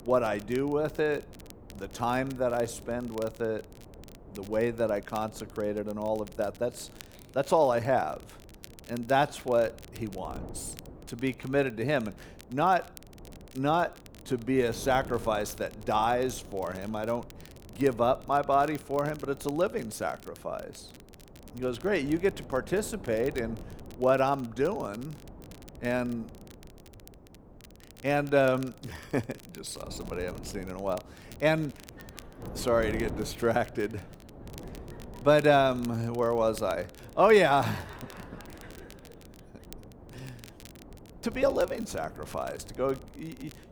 what I do with it, the time that I spend with it. The way that I consecrated and all of that, that's, that's all I have. And that's what he wants, to be committed to him. and not, not to be a sacrifice that dies for him. I don't give up my body for him, but it's a living sacrifice. He goes, "Great, you get to participate in what I'm doing." And and um, just saw somebody I haven't seen in a while. and sorry to get distracted but um, where was i oh yeah to be a living sacrifice to go